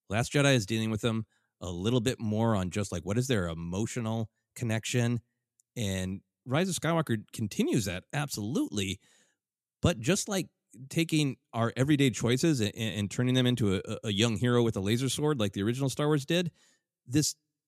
last Jedi is dealing with them a little bit more on just like, what is their emotional connection? And rise of Skywalker continues that. Absolutely. But just like taking our everyday choices and, and turning them into a, a young hero with a laser sword, like the original star Wars did this